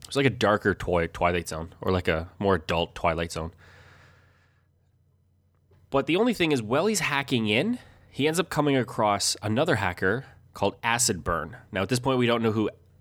it's like a darker tw- twilight zone or like a more adult twilight zone but the only thing is while he's hacking in he ends up coming across another hacker called acid burn now at this point we don't know who